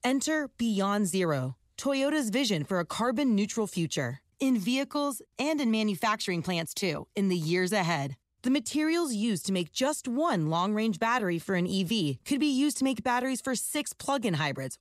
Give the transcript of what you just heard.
Enter Beyond Zero Toyota's vision for a carbon neutral future in vehicles and in manufacturing plants too in the years ahead the materials used to make just one long range battery for an EV could be used to make batteries for six plug-in hybrids